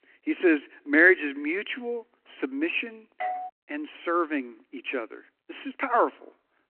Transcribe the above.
He says marriage is mutual submission and serving each other. This is powerful.